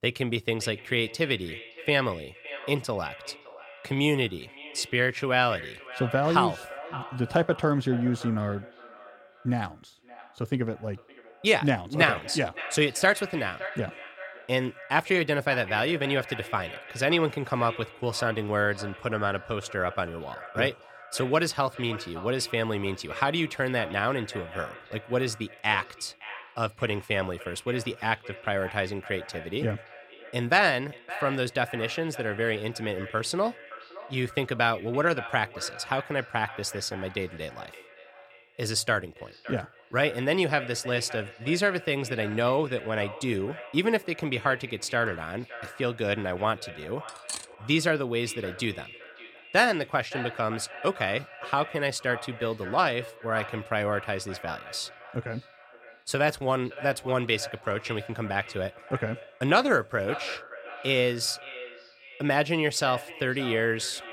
can be things like creativity family intellect community spirituality so values health. the type of terms you're using are nouns so think of it like yeah nouns, nouns. Okay. yeah so it starts with a noun yeah and after you identify that value then you have to define it cuz anyone can come up with cool sounding words and put them on a poster up on your wall right yeah. So, what does health mean to you? What does family mean to you? How do you turn that noun into a verb? Like, what is the act of putting family first? What is the act of prioritizing creativity? Yeah. And then from those definitions that are very intimate and personal, you think about, well, what are the practices? How can I practice this in my day to day life as a starting point? Yeah. Right. And then you have this list of these are the things that I know that when I do, even if they can be hard to get started on, I feel good and I want to do. These are the ways that I do them. Then the question becomes, okay, how can I start to build a life where I can prioritize these values? Okay. So that's one, that's one basic approach, and we can come back to it. Okay. Another approach is imagine yourself 30 years